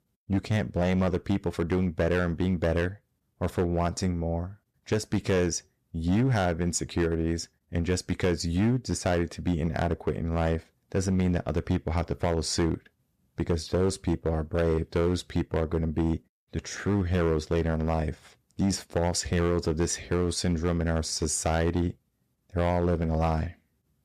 You can't blame other people for doing better and being better or for wanting more just because you have insecurities. And just because you decided to be inadequate in life doesn't mean that other people have to follow suit because those people are brave. Those people are going to be the true heroes later in life. These false heroes of this hero syndrome in our society, they're all living a lie.